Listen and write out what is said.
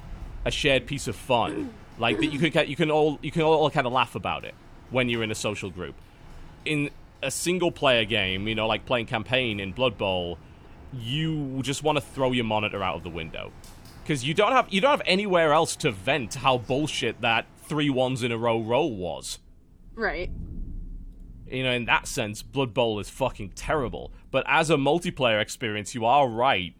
a shared piece of fun. like that you can, you, can all, you can all kind of laugh about it when you're in a social group. In a single player game, you know, like playing campaign in Blood Bowl, you just want to throw your monitor out of the window. Because you, you don't have anywhere else to vent how bullshit that three ones in a row roll was. Right. You know, in that sense, Blood Bowl is fucking terrible. But as a multiplayer experience, you are right.